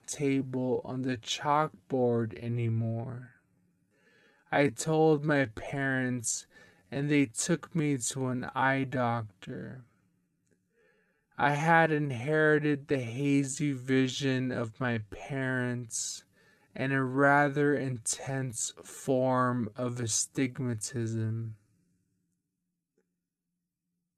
table on the chalkboard anymore. I told my parents, and they took me to an eye doctor. I had inherited the hazy vision of my parents and a rather intense form of astigmatism.